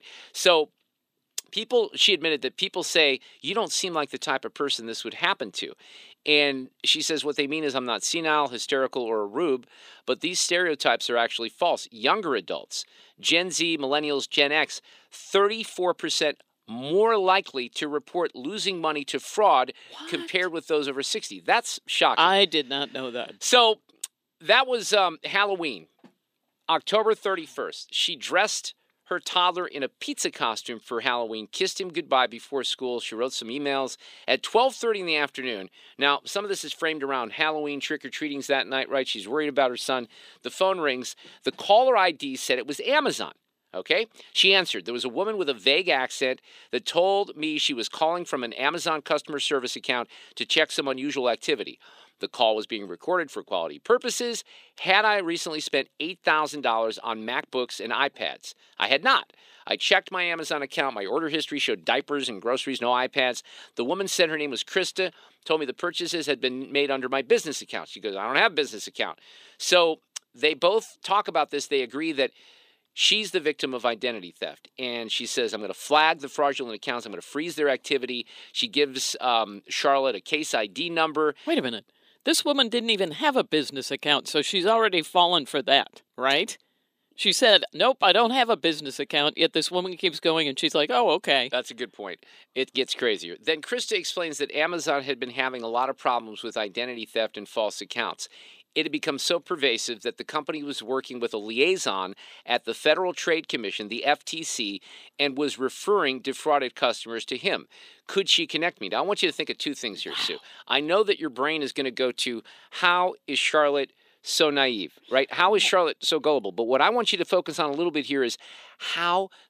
So, people, she admitted that people say, you don't seem like the type of person this would happen to. And she says, What they mean is, I'm not senile, hysterical, or a rube, but these stereotypes are actually false. Younger adults, Gen Z, millennials, Gen X, 34% more likely to report losing money to fraud what? compared with those over 60. That's shocking. I did not know that. So that was um, Halloween, October 31st. She dressed her toddler in a pizza costume for halloween kissed him goodbye before school she wrote some emails at 1230 in the afternoon now some of this is framed around halloween trick-or-treatings that night right she's worried about her son the phone rings the caller id said it was amazon okay she answered there was a woman with a vague accent that told me she was calling from an amazon customer service account to check some unusual activity the call was being recorded for quality purposes. Had I recently spent $8,000 on MacBooks and iPads? I had not. I checked my Amazon account. My order history showed diapers and groceries, no iPads. The woman said her name was Krista, told me the purchases had been made under my business account. She goes, I don't have a business account. So they both talk about this. They agree that she's the victim of identity theft. And she says, I'm going to flag the fraudulent accounts, I'm going to freeze their activity. She gives um, Charlotte a case ID number. Wait a minute. This woman didn't even have a business account, so she's already fallen for that, right? She said, Nope, I don't have a business account, yet this woman keeps going and she's like, Oh, okay. That's a good point. It gets crazier. Then Krista explains that Amazon had been having a lot of problems with identity theft and false accounts. It had become so pervasive that the company was working with a liaison at the Federal Trade Commission, the FTC, and was referring defrauded customers to him could she connect me now i want you to think of two things here wow. sue i know that your brain is going to go to how is charlotte so naive right how is charlotte so gullible but what i want you to focus on a little bit here is how